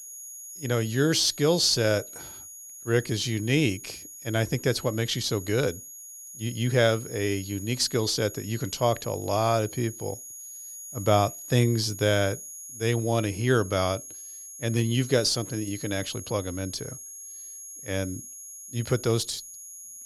you know your skill set rick is unique and i think that's what makes you so good you you have a unique skill set that you can talk to a lot of people about things that they want to hear about, and then you've got something that you can actually plug them into, and you put those two